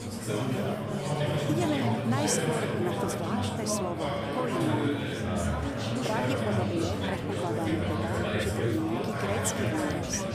Ideme najskôr na to zvláštne slovo koinonia. Pravdepodobne predpokladáme teda, že to bude nejaký grécky výraz.